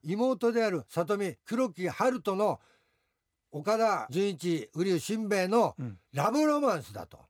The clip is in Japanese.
妹である里見黒木温人の岡田純一瓜生しん兵のラブロマンスだと